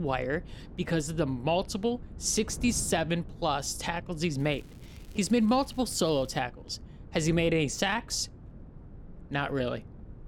wire because of the multiple 67 plus tackles he's made. He's made multiple solo tackles. Has he made any sacks? Not really.